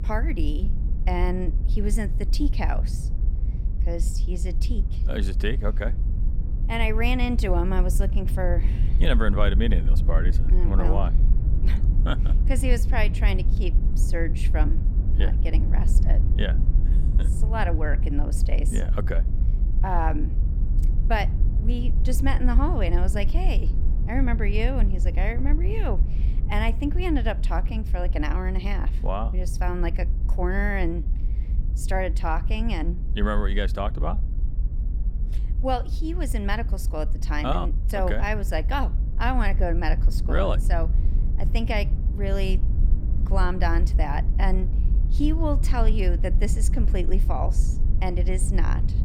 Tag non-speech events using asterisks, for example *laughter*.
party and he was at the teak house because he's a teak. Oh, he's a teak. Okay. And I ran into him. I was looking for. You never invited me to any of those parties. I yeah, wonder well. why. Because *laughs* he was probably trying to keep Serge from yeah. not getting arrested. Yeah. *laughs* it's a lot of work in those days. Yeah. Okay. Um, but we just met in the hallway and I was like, hey, I remember you. And he's like, I remember you. And I think we ended up talking for like an hour and a half. Wow. We just found like a corner and started talking. And you remember what you guys talked about? Well, he was in medical school at the time, oh, and so okay. I was like, oh, I want to go to medical school. Really? So I think I really glommed on to that. And he will tell you that this is completely false, and it is not.